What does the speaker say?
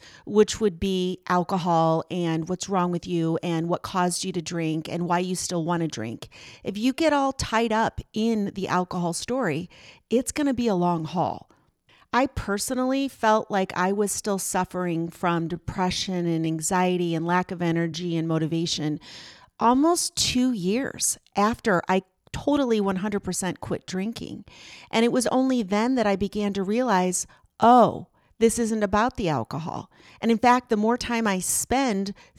which would be alcohol and what's wrong with you and what caused you to drink and why you still want to drink, if you get all tied up in the alcohol story, it's going to be a long haul. I personally felt like I was still suffering from depression and anxiety and lack of energy and motivation almost two years after I totally 100% quit drinking. And it was only then that I began to realize oh, this isn't about the alcohol. And in fact, the more time I spend